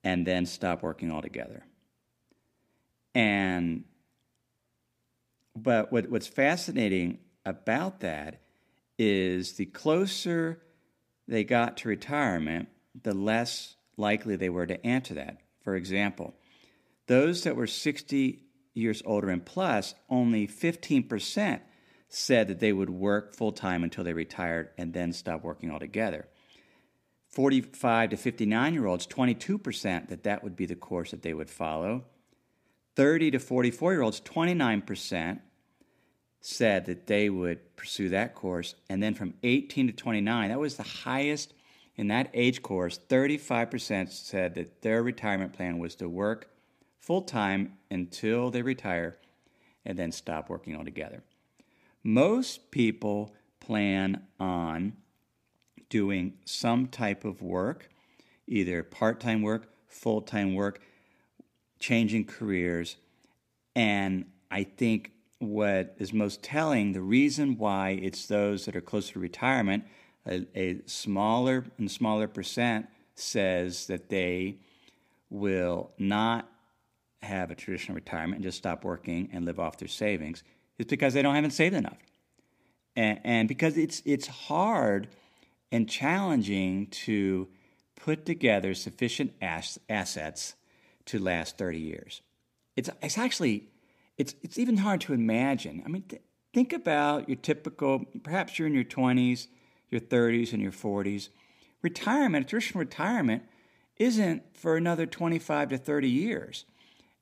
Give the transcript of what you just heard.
and then stop working altogether. And, but what, what's fascinating about that is the closer they got to retirement, the less likely they were to answer that. For example, those that were 60 years older and plus, only 15% said that they would work full time until they retired and then stop working altogether. 45 to 59 year olds, 22%, that that would be the course that they would follow. 30 to 44 year olds, 29% said that they would pursue that course. And then from 18 to 29, that was the highest in that age course, 35% said that their retirement plan was to work full time until they retire and then stop working altogether. Most people plan on doing some type of work, either part time work, full time work. Changing careers. And I think what is most telling, the reason why it's those that are closer to retirement, a, a smaller and smaller percent says that they will not have a traditional retirement and just stop working and live off their savings is because they don't haven't saved enough. And, and because it's, it's hard and challenging to put together sufficient ass, assets to last 30 years. It's it's actually it's it's even hard to imagine. I mean th- think about your typical perhaps you're in your 20s, your 30s and your 40s. Retirement, traditional retirement isn't for another 25 to 30 years.